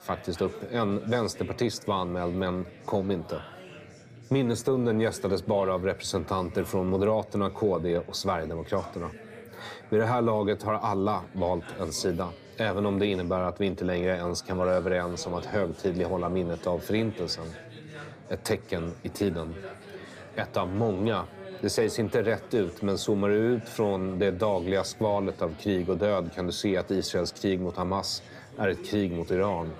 faktiskt upp. En vänsterpartist var anmäld men kom inte. Minnesstunden gästades bara av representanter från Moderaterna, KD och Sverigedemokraterna. Vid det här laget har alla valt en sida. Även om det innebär att vi inte längre ens kan vara överens om att högtidligt hålla minnet av Förintelsen. Ett tecken i tiden. Ett av många. Det sägs inte rätt ut men zoomar du ut från det dagliga skvalet av krig och död kan du se att Israels krig mot Hamas är ett krig mot Iran.